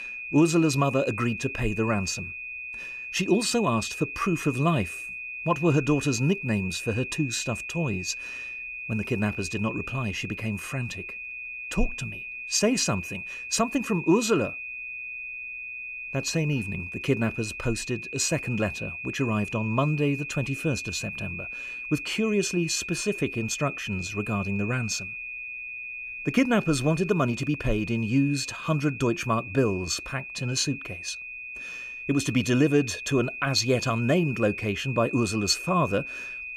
Ursula's mother agreed to pay the ransom. She also asked for proof of life what were her daughter's nicknames for her two stuffed toys? When the kidnappers did not reply, she became frantic. Talk to me. Say something. Something from Ursula. That same evening, the kidnappers posted a second letter, which arrived on Monday, the 21st of September, with curiously specific instructions regarding the ransom. The kidnappers wanted the money to be paid in used hundred Deutschmark bills packed in a suitcase. It was to be delivered to an as yet unnamed location by Ursula's father